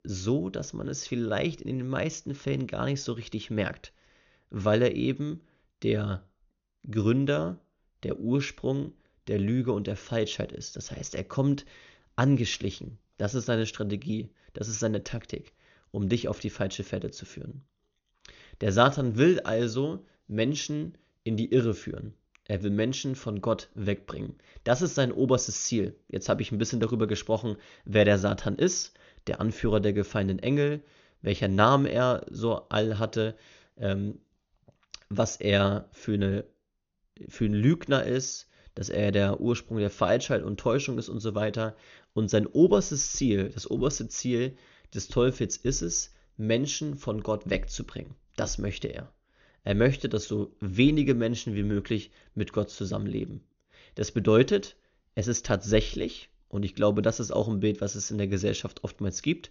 so, dass man es vielleicht in den meisten Fällen gar nicht so richtig merkt, weil er eben der Gründer, der Ursprung der Lüge und der Falschheit ist. Das heißt, er kommt angeschlichen. Das ist seine Strategie, das ist seine Taktik um dich auf die falsche Fährte zu führen. Der Satan will also Menschen in die Irre führen. Er will Menschen von Gott wegbringen. Das ist sein oberstes Ziel. Jetzt habe ich ein bisschen darüber gesprochen, wer der Satan ist, der Anführer der gefallenen Engel, welcher Namen er so all hatte, ähm, was er für ein für Lügner ist, dass er der Ursprung der Falschheit und Täuschung ist und so weiter. Und sein oberstes Ziel, das oberste Ziel, des Teufels ist es, Menschen von Gott wegzubringen. Das möchte er. Er möchte, dass so wenige Menschen wie möglich mit Gott zusammenleben. Das bedeutet, es ist tatsächlich, und ich glaube, das ist auch ein Bild, was es in der Gesellschaft oftmals gibt,